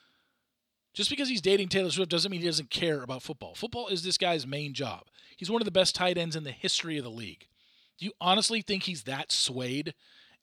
Just because he's dating Taylor Swift doesn't mean he doesn't care about football. Football is this guy's main job, he's one of the best tight ends in the history of the league. Do you honestly think he's that swayed?